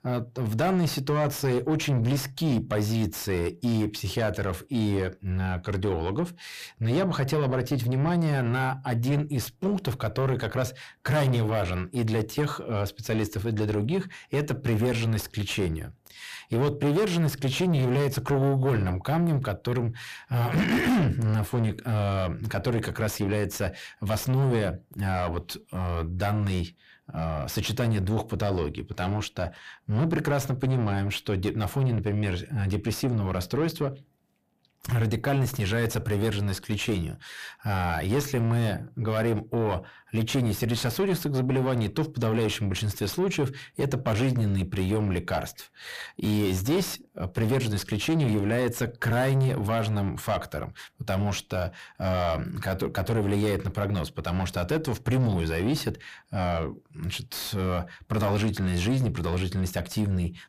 в данной ситуации очень близкие позиции и психиатров, и кардиологов, но я бы хотел обратить внимание на один из пунктов который как раз крайне важен и для тех э, специалистов и для других это приверженность к лечению и вот приверженность к лечению является кругоугольным камнем которым э, э, на фоне э, который как раз является в основе э, вот э, данной э, сочетания двух патологий потому что мы прекрасно понимаем что де, на фоне например э, депрессивного расстройства радикально снижается приверженность к лечению. Если мы говорим о лечение сердечно-сосудистых заболеваний, то в подавляющем большинстве случаев это пожизненный прием лекарств. И здесь приверженность к лечению является крайне важным фактором, потому что, который влияет на прогноз, потому что от этого впрямую зависит значит, продолжительность жизни, продолжительность